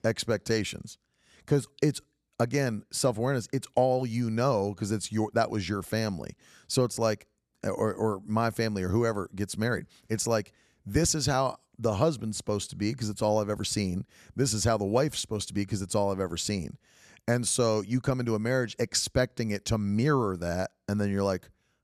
expectations. Cause it's again self awareness, it's all you know because it's your that was your family. So it's like or or my family or whoever gets married. It's like this is how the husband's supposed to be because it's all I've ever seen. This is how the wife's supposed to be because it's all I've ever seen. And so you come into a marriage expecting it to mirror that. And then you're like,